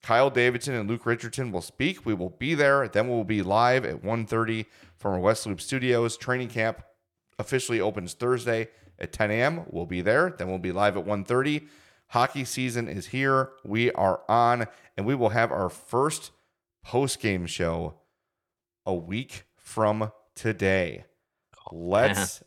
Kyle Davidson and Luke Richardson will speak. We will be there. Then we'll be live at 1.30 from our West Loop studios. Training camp officially opens Thursday at ten a.m. We'll be there. Then we'll be live at 1.30. Hockey season is here. We are on, and we will have our first post game show a week from today. Oh, Let's